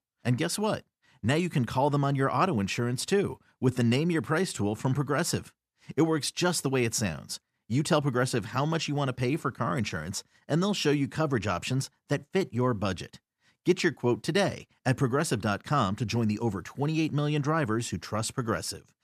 And guess what? Now you can call them on your auto insurance too with the Name Your Price tool from Progressive. It works just the way it sounds. You tell Progressive how much you want to pay for car insurance, and they'll show you coverage options that fit your budget. Get your quote today at progressive.com to join the over 28 million drivers who trust Progressive.